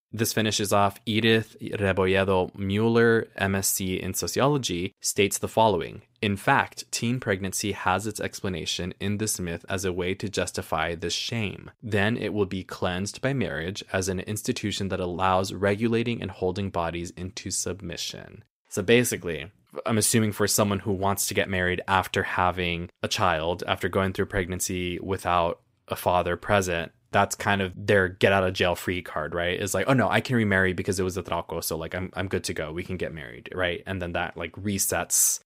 This finishes off Edith Rebolledo Mueller, MSc in Sociology, states the following In fact, teen pregnancy has its explanation in this myth as a way to justify the shame. Then it will be cleansed by marriage as an institution that allows regulating and holding bodies into submission. So basically, I'm assuming for someone who wants to get married after having a child, after going through pregnancy without a father present, that's kind of their get out of jail free card, right? It's like, oh no, I can remarry because it was a traco. So, like, I'm, I'm good to go. We can get married, right? And then that like resets